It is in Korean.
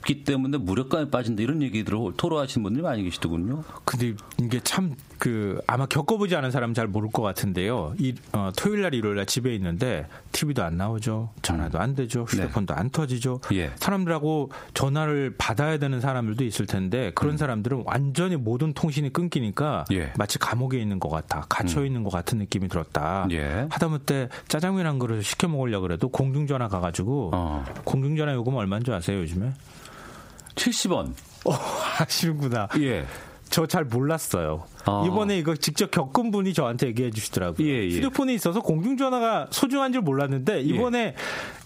기 때문에 무력감에 빠진다 이런 얘기들을 토로하신 분들 많이 계시더군요. 그런데 이게 참그 아마 겪어보지 않은 사람 잘 모를 것 같은데요. 어, 토요일날 일요일날 집에 있는데 TV도 안 나오죠, 전화도 음. 안 되죠, 휴대폰도 예. 안 터지죠. 예. 사람들하고 전화를 받아야 되는 사람들도 있을 텐데 그런 음. 사람들은 완전히 모든 통신이 끊기니까 예. 마치 감옥에 있는 것 같다, 갇혀 있는 음. 것 같은 느낌이 들었다. 예. 하다못해 짜장면 한 그릇 시켜 먹으려 그래도 공중전화 가가지고 어. 공중전화 요금 얼마인지 아세요 요즘에? (70원) 어, 아시은구나 예. 저잘 몰랐어요 어. 이번에 이거 직접 겪은 분이 저한테 얘기해 주시더라고요 예, 예. 휴대폰이 있어서 공중 전화가 소중한 줄 몰랐는데 이번에 예.